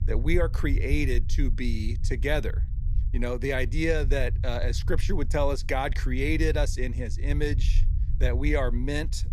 that we are created to be together. You know, the idea that uh, as scripture would tell us God created us in his image that we are meant